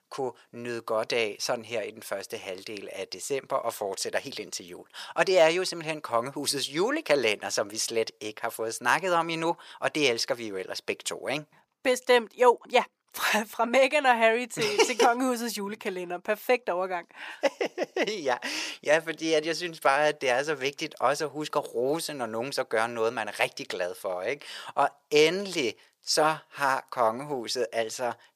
kunne nyde godt af, sådan her i den første halvdel af december, og fortsætter helt ind til jul. Og det er jo simpelthen kongehusets julekalender, som vi slet ikke har fået snakket om endnu, og det elsker vi jo ellers begge to, ikke? Bestemt, jo, ja, fra, Megan Meghan og Harry til, til, kongehusets julekalender. Perfekt overgang. ja, ja. fordi at jeg synes bare, at det er så vigtigt også at huske at rose, når nogen så gør noget, man er rigtig glad for. Ikke? Og endelig så har kongehuset altså